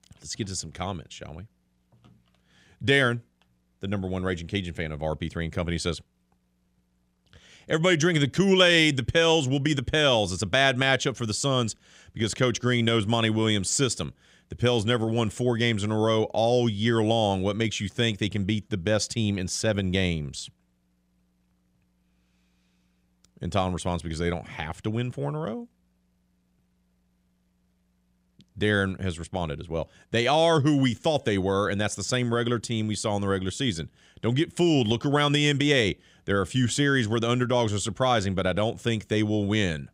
Let's get to some comments, shall we? Darren, the number one Raging Cajun fan of RP3 and Company, says. Everybody drinking the Kool Aid. The Pels will be the Pels. It's a bad matchup for the Suns because Coach Green knows Monty Williams' system. The Pels never won four games in a row all year long. What makes you think they can beat the best team in seven games? And Tom responds because they don't have to win four in a row. Darren has responded as well. They are who we thought they were, and that's the same regular team we saw in the regular season. Don't get fooled. Look around the NBA. There are a few series where the underdogs are surprising, but I don't think they will win.